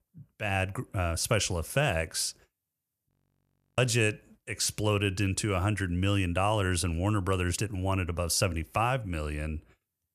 bad uh, special effects. budget exploded into a hundred million dollars, and Warner Brothers didn't want it above seventy-five million,